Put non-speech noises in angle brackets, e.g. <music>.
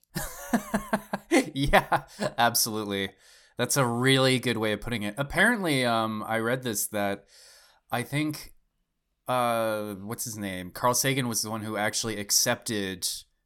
<laughs> yeah, absolutely. That's a really good way of putting it. Apparently, um I read this that I think uh what's his name? Carl Sagan was the one who actually accepted